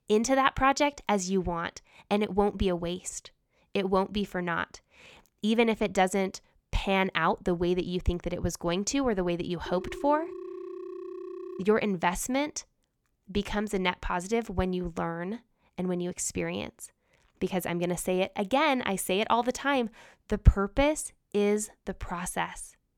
into that project as you want and it won't be a waste it won't be for naught even if it doesn't pan out the way that you think that it was going to or the way that you hoped for your investment becomes a net positive when you learn and when you experience because i'm going to say it again i say it all the time the purpose is the process